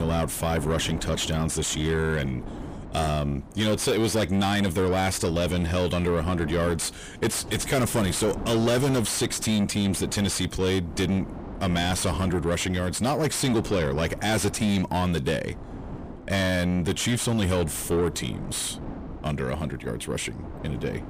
allowed five rushing touchdowns this year, and um, you know it's, it was like nine of their last eleven held under hundred yards. It's it's kind of funny. So eleven of sixteen teams that Tennessee played didn't amass hundred rushing yards. Not like single player, like as a team on the day. And the Chiefs only held four teams under hundred yards rushing in a day,